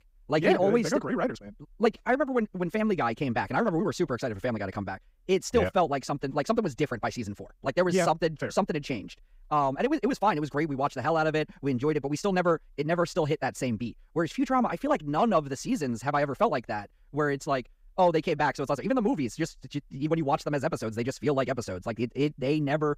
Like yeah, he always. St- they great writers, man. Like I remember when when Family Guy came back, and I remember we were super excited for Family Guy to come back. It still yeah. felt like something, like something was different by season four. Like there was yeah, something, fair. something had changed. Um, and it was it was fine, it was great. We watched the hell out of it, we enjoyed it, but we still never, it never still hit that same beat. Whereas Futurama, I feel like none of the seasons have I ever felt like that, where it's like. Oh, they came back, so it's lesser. Even the movies, just, just when you watch them as episodes, they just feel like episodes. Like it, it, they never